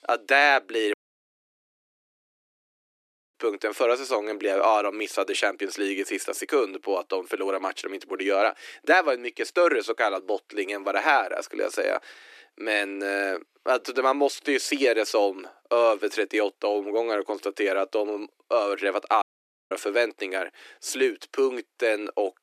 Ja, där blir det blir slutpunkten förra säsongen blev att ja, de missade Champions League i sista sekund på att de förlorade matcher de inte borde göra. Det var en mycket större så kallad bottling än vad det här är, skulle jag säga. men eh... Man måste ju se det som över 38 omgångar och konstatera att de har överträffat alla former av förväntningar. Slutpunkten och